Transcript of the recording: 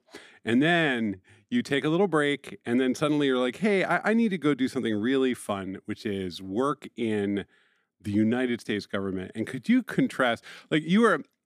and then you take a little break and then suddenly you're like hey i, I need to go do something really fun which is work in the united states government and could you contrast like you are